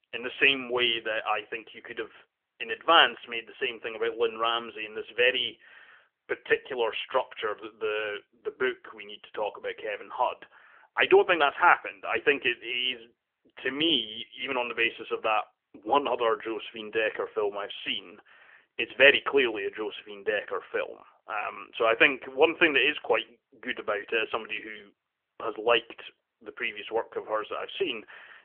in the same way that I think you could have in advance made the same thing about Lynne Ramsey in this very particular structure that the book we need to talk about Kevin Hudd. I don't think that's happened. I think it is to me, even on the basis of that one other Josephine Decker film I've seen, it's very clearly a Josephine Decker film. Um so I think one thing that is quite good about it as somebody who has liked the previous work of hers that I've seen